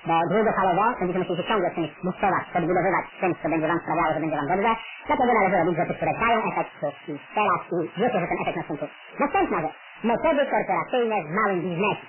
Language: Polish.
Bo długofalowo będziecie musieli się ciągle czymś bustować, podbudowywać, czymś, co będzie Wam sprawiało, że będzie Wam dobrze. Dlatego należy robić rzeczy, które dają efekt tu i teraz, i wiecie, że ten efekt następuje. Następna rzecz. Metody korporacyjne w małym biznesie.